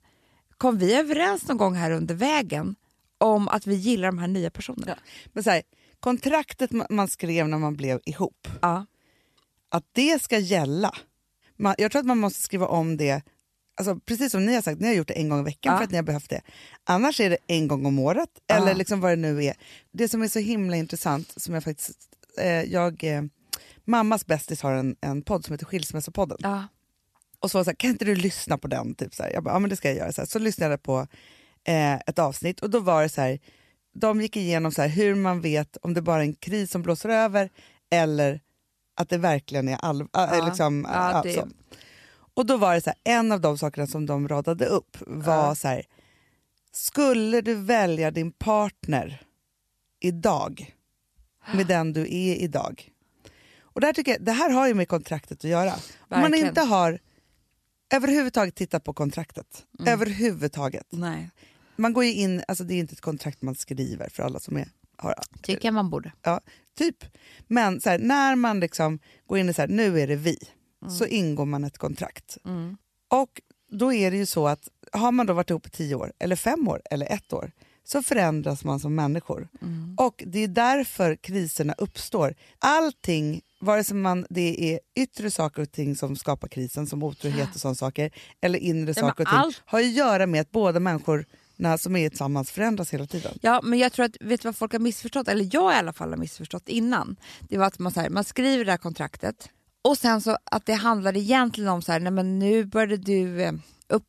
Kom vi överens någon gång här under vägen om att vi gillar de här nya personerna? Ja. Men så här, Kontraktet man skrev när man blev ihop, ja. att det ska gälla. Jag tror att man måste skriva om det, alltså precis som ni har sagt. Ni har gjort det en gång i veckan ja. för att ni har behövt det. Annars är det en gång om året, ja. eller liksom vad det nu är. Det som är så himla intressant, som jag faktiskt... Jag, mammas bästis har en, en podd som heter Skilsmässopodden. Ja. Och så sa jag kan inte du lyssna på den. Så lyssnade jag på eh, ett avsnitt och då var det så här, de gick igenom så här, hur man vet om det bara är en kris som blåser över eller att det verkligen är allvar. Äh, ja. liksom, ja, ja, och då var det så här, en av de sakerna som de radade upp var ja. såhär, skulle du välja din partner idag? med den du är idag. Och där tycker jag det här har ju med kontraktet att göra. Man Verkligen. inte har överhuvudtaget tittat på kontraktet. Mm. Överhuvudtaget? Nej. Man går ju in alltså det är inte ett kontrakt man skriver för alla som är. Har, tycker är man borde. Ja, typ men så här, när man liksom går in och så här nu är det vi mm. så ingår man ett kontrakt. Mm. Och då är det ju så att har man då varit ihop i tio år eller fem år eller ett år? så förändras man som människor. Mm. Och Det är därför kriserna uppstår. Allting, vare sig man, det är yttre saker och ting som skapar krisen, som otrohet och sån saker, eller inre nej, saker, och ting, allt... har att göra med att båda människorna som är tillsammans förändras hela tiden. Ja, men jag tror att, Vet du vad folk har missförstått? Eller jag i alla fall har missförstått innan. Det var att Man, här, man skriver det här kontraktet, och sen så att det handlade egentligen om... så här, nej, men nu började du...